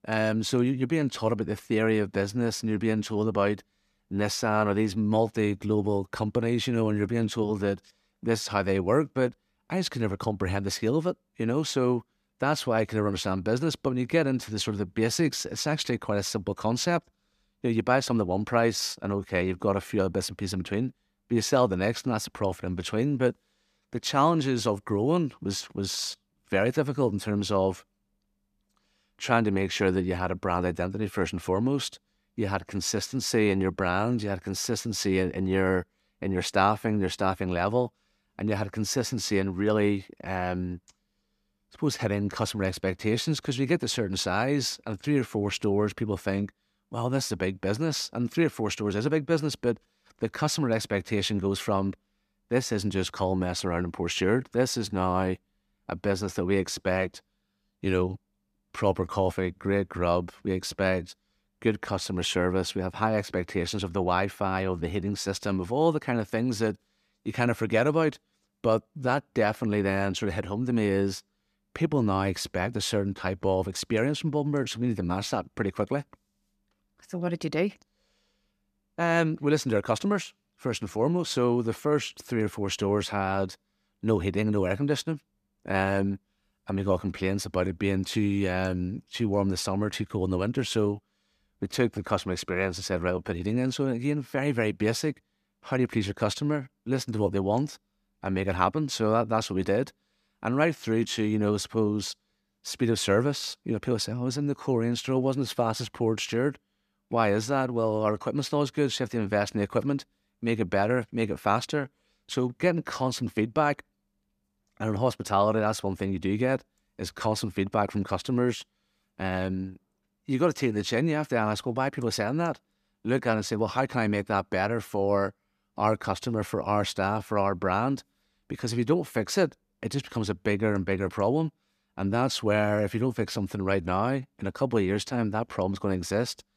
Um, so you're being taught about the theory of business, and you're being told about Nissan or these multi global companies, you know, and you're being told that this is how they work. But I just could never comprehend the scale of it, you know. So. That's why I can understand business, but when you get into the sort of the basics, it's actually quite a simple concept. You, know, you buy something at one price, and okay, you've got a few other bits and pieces in between. But You sell the next, and that's a profit in between. But the challenges of growing was was very difficult in terms of trying to make sure that you had a brand identity first and foremost. You had consistency in your brand, you had consistency in, in your in your staffing, your staffing level, and you had consistency in really. Um, I suppose hitting customer expectations because we get to certain size and three or four stores, people think, well, this is a big business, and three or four stores is a big business. But the customer expectation goes from, this isn't just cold mess around and poor shirt. This is now a business that we expect, you know, proper coffee, great grub. We expect good customer service. We have high expectations of the Wi-Fi, of the heating system, of all the kind of things that you kind of forget about. But that definitely then sort of hit home to me is. People now expect a certain type of experience from Bombardier, so we need to match that pretty quickly. So, what did you do? Um, we listened to our customers first and foremost. So, the first three or four stores had no heating, no air conditioning, um, and we got complaints about it being too um, too warm in the summer, too cold in the winter. So, we took the customer experience and said, "Right, we'll put heating in." So, again, very very basic. How do you please your customer? Listen to what they want and make it happen. So, that, that's what we did. And right through to you know suppose speed of service, you know people say, "Oh, was in the Korean store wasn't as fast as Port Stewart. Why is that? Well, our equipment's not as good. So you have to invest in the equipment, make it better, make it faster. So getting constant feedback, and in hospitality, that's one thing you do get is constant feedback from customers. Um, you have got to take the chin. You have to ask, "Well, why are people saying that?" Look at it and say, "Well, how can I make that better for our customer, for our staff, for our brand?" Because if you don't fix it. It just becomes a bigger and bigger problem. And that's where, if you don't fix something right now, in a couple of years' time, that problem's going to exist,